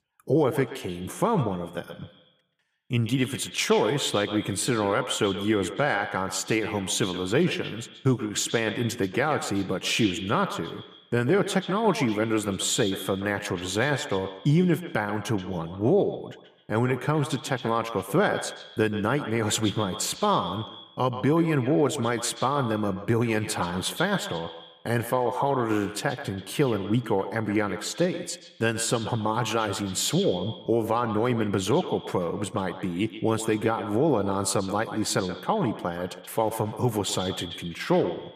or if it came from one of them. Indeed, if it's a choice, like we consider our episode years back on stay-at-home civilizations, who could expand into the galaxy but choose not to, then their technology renders them safe from natural disaster even if bound to one world. And when it comes to technological threats, the nightmares we might spawn, a billion wards might spawn them a billion times faster. And far harder to detect and kill in weaker embryonic states than some homogenizing swarm or von Neumann berserker probes might be once they got rolling on some lightly settled colony planet far from oversight and control.